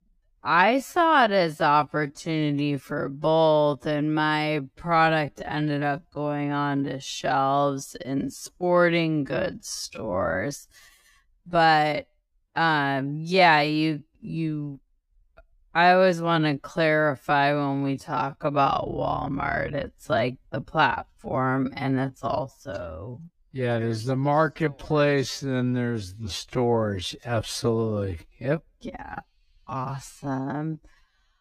I saw it as opportunity for both, and my product ended up going onto shelves in sporting goods stores. But um, yeah, you you, I always want to clarify when we talk about Walmart, it's like the platform, and it's also yeah, there's the marketplace, and then there's the stores. Absolutely. Yep. Yeah. Awesome.